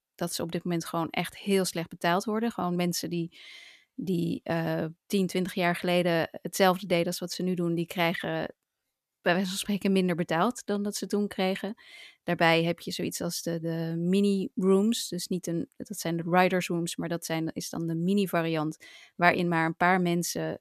dat ze op dit moment gewoon echt heel slecht betaald worden. Gewoon mensen die, die uh, 10, 20 jaar geleden hetzelfde deden als wat ze nu doen, die krijgen bij wijze van spreken minder betaald dan dat ze toen kregen. Daarbij heb je zoiets als de, de mini-rooms. Dus niet een, dat zijn de writers' rooms, maar dat zijn, is dan de mini-variant, waarin maar een paar mensen